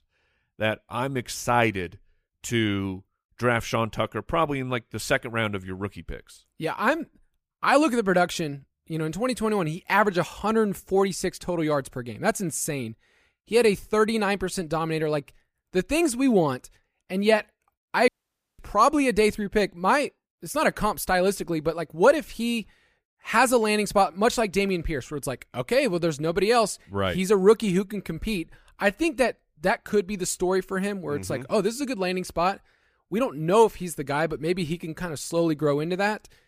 That I'm excited to draft Sean Tucker probably in like the second round of your rookie picks. Yeah, I'm, I look at the production, you know, in 2021, he averaged 146 total yards per game. That's insane. He had a 39% dominator, like the things we want. And yet, I probably a day three pick. My, it's not a comp stylistically, but like, what if he has a landing spot, much like Damian Pierce, where it's like, okay, well, there's nobody else. Right. He's a rookie who can compete. I think that. That could be the story for him, where it's mm-hmm. like, "Oh, this is a good landing spot." We don't know if he's the guy, but maybe he can kind of slowly grow into that